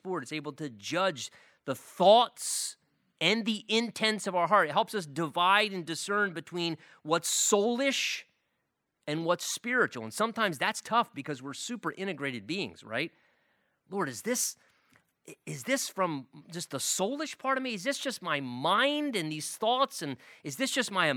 It's able to judge the thoughts and the intents of our heart. It helps us divide and discern between what's soulish and what's spiritual. And sometimes that's tough because we're super integrated beings, right? Lord, is this. Is this from just the soulish part of me? Is this just my mind and these thoughts? And is this just my